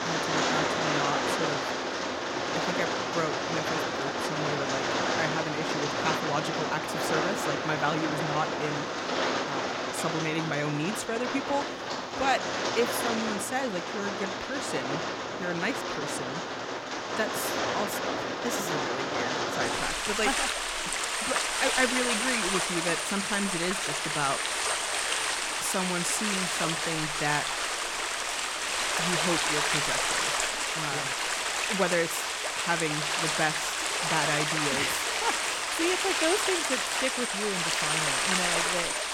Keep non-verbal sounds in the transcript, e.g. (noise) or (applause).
had to work on to not sort of I think I wrote in a Facebook group somewhere that like I have an issue with pathological acts of service. Like my value is not in uh sublimating my own needs for other people. But if someone says like you're a good person, you're a nice person, that's also this is a really weird sidetrack. But like (laughs) but I, I really agree with you that sometimes it is just about someone seeing something that you hope you're projecting. Uh, yeah, whether it's Having the best bad ideas. (laughs) See, it's like those things that stick with you and define you. You know, like the